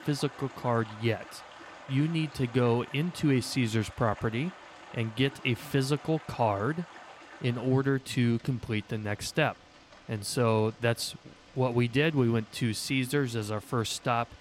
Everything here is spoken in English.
physical card yet you need to go into a caesar's property and get a physical card in order to complete the next step. And so that's what we did. We went to Caesars as our first stop